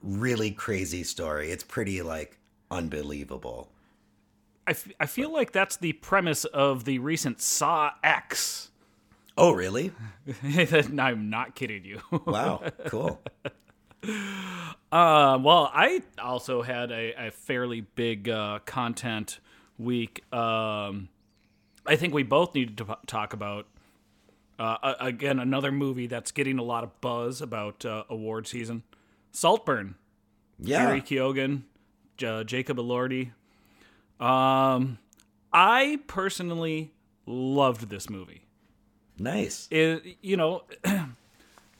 really crazy story. It's pretty, like, unbelievable. I, f- I feel but. like that's the premise of the recent Saw X. Oh, really? I'm not kidding you. wow, cool. Uh, well, I also had a, a fairly big uh, content week. Um, I think we both needed to talk about. Uh, again, another movie that's getting a lot of buzz about uh, award season. Saltburn. Yeah. Harry Keoghan. J- Jacob Elordi. Um, I personally loved this movie. Nice. It, you know,